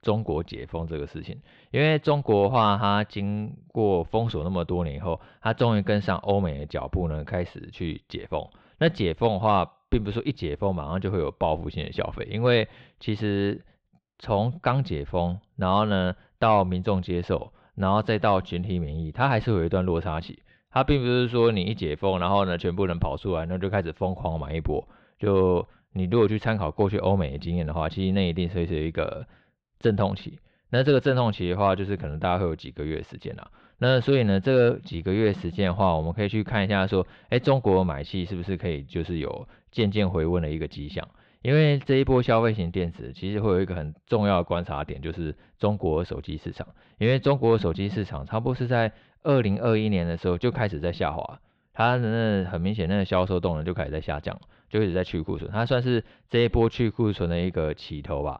中国解封这个事情。因为中国的话，它经过封锁那么多年以后，它终于跟上欧美的脚步呢，开始去解封。那解封的话，并不是说一解封马上就会有报复性的消费，因为其实从刚解封，然后呢到民众接受，然后再到群体免疫，它还是有一段落差期。它并不是说你一解封，然后呢全部人跑出来，那就开始疯狂买一波。就你如果去参考过去欧美的经验的话，其实那一定是一个阵痛期。那这个阵痛期的话，就是可能大家会有几个月的时间啦。那所以呢，这個、几个月时间的话，我们可以去看一下，说，哎、欸，中国的买气是不是可以就是有渐渐回温的一个迹象？因为这一波消费型电子其实会有一个很重要的观察点，就是中国的手机市场。因为中国的手机市场差不多是在二零二一年的时候就开始在下滑。它真的很明显，那个销售动能就开始在下降，就开始在去库存。它算是这一波去库存的一个起头吧